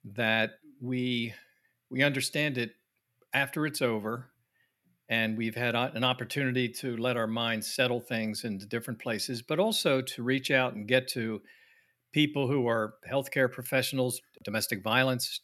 that. We we understand it after it's over and we've had an opportunity to let our minds settle things into different places, but also to reach out and get to people who are healthcare professionals, domestic violence,